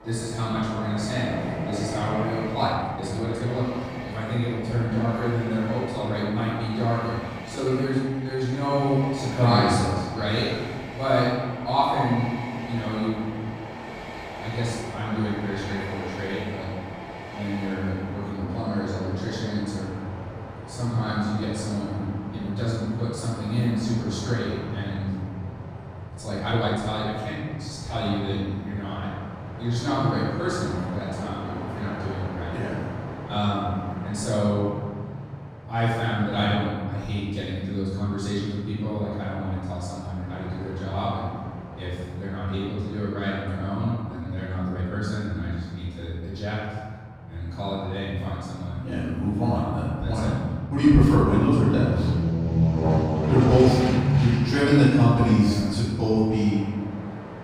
this is how much we're gonna sand it. This is how we're gonna apply it. This is what it's gonna look like. If I think it'll turn darker than their hopes, I'll write might be darker. So there's there's no surprises, right? Yeah. But often, you know, you I guess I'm doing a very straightforward trade, but when you're working with plumbers, electricians or Sometimes you get someone who you know doesn't put something in super straight, and it's like, how do I tell? you I can't just tell you that you're not, you're just not the right person if that's not what, if you're not doing it right. Yeah. Um, and so, I found that I don't, I hate getting into those conversations with people. Like, I don't want to tell someone how to do their job, and if they're not able to do it right on their own, then they're not the right person, and I just need to eject. And call it a day and find someone who yeah, and move on at that point. What do yeah. you prefer, Windows or DEX? They're both, you've driven the companies yeah. to both be